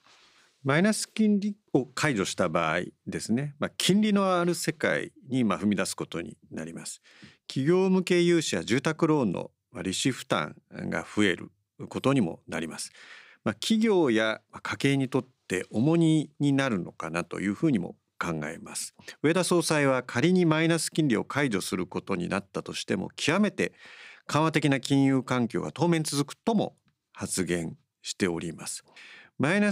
マイナス金利を解除した場合ですね、まあ、金利のある世界に踏み出すことになります企業向け融資や住宅ローンの利子負担が増えることにもなります、まあ、企業や家計にとって重荷になるのかなというふうにも考えます上田総裁は仮にマイナス金利を解除することになったとしても極めて緩和的な金融環境が当面続くとも発言しておりますマイナ